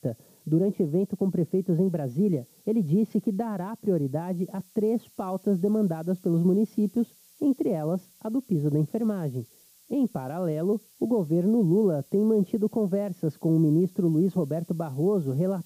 Durante evento com prefeitos em Brasília, ele disse que dará prioridade a três pautas demandadas pelos municípios, entre elas a do piso da enfermagem. Em paralelo, o governo Lula tem mantido conversas com o ministro Luiz Roberto Barroso,